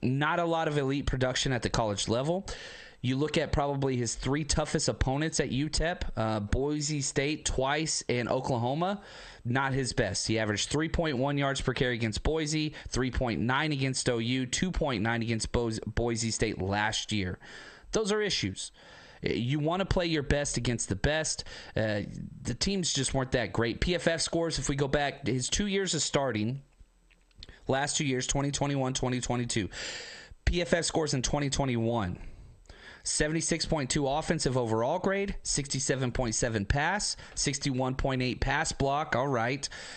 Not a lot of elite production at the college level. You look at probably his three toughest opponents at UTEP uh, Boise State twice, and Oklahoma, not his best. He averaged 3.1 yards per carry against Boise, 3.9 against OU, 2.9 against Bo- Boise State last year. Those are issues. You want to play your best against the best. Uh, the teams just weren't that great. PFF scores, if we go back, his two years of starting, last two years, 2021, 2022, PFF scores in 2021. 76.2 offensive overall grade, 67.7 pass, 61.8 pass block. All right.